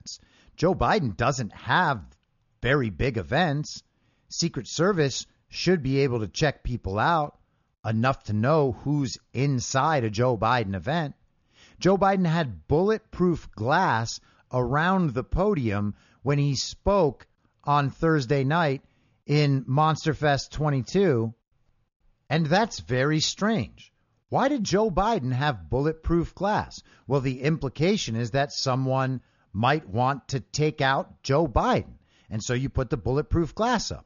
Joe Biden doesn't have very big events. Secret Service should be able to check people out enough to know who's inside a Joe Biden event. Joe Biden had bulletproof glass around the podium when he spoke on Thursday night in MonsterFest 22. And that's very strange. Why did Joe Biden have bulletproof glass? Well, the implication is that someone might want to take out Joe Biden. And so you put the bulletproof glass